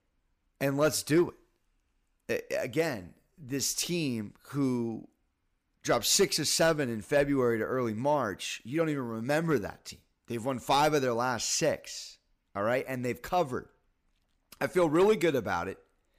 and let's do it. Again, this team who dropped six of seven in February to early March, you don't even remember that team. They've won five of their last six. All right, and they've covered. I feel really good about it